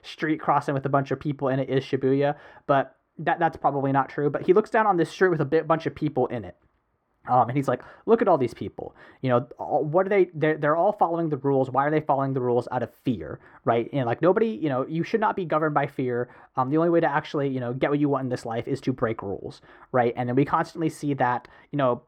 street crossing with a bunch of people in it is Shibuya. But that that's probably not true. But he looks down on this street with a bit, bunch of people in it. Um, and he's like, look at all these people, you know, what are they, they're, they're all following the rules. Why are they following the rules out of fear? Right. And like nobody, you know, you should not be governed by fear. Um, the only way to actually, you know, get what you want in this life is to break rules. Right. And then we constantly see that, you know,